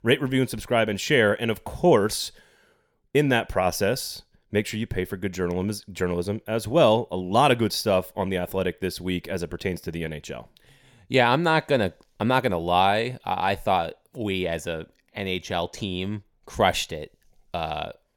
rate, review, and subscribe, and share. And of course, in that process, make sure you pay for good journal- journalism as well. A lot of good stuff on the Athletic this week as it pertains to the NHL. Yeah, I'm not gonna. I'm not gonna lie. I, I thought we as a NHL team crushed it uh,